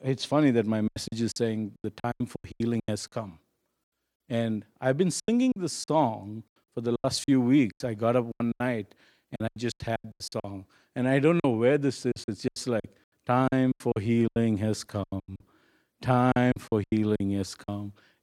it's funny that my message is saying the time for healing has come and i've been singing this song for the last few weeks i got up one night and i just had this song and i don't know where this is it's just like time for healing has come time for healing has come